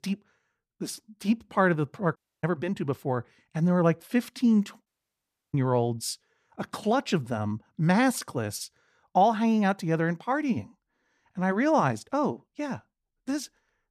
deep this deep part of the park never been to before. And there were like fifteen something year olds, a clutch of them maskless, all hanging out together and partying. And I realized, oh yeah, this